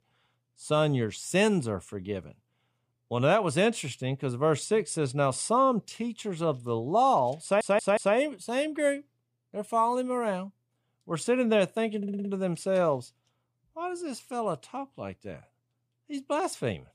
"Son, your sins are forgiven." well, now that was interesting, because verse 6 says, now some teachers of the law, same, same group, they're following him around, were sitting there thinking to themselves, why does this fellow talk like that? he's blaspheming.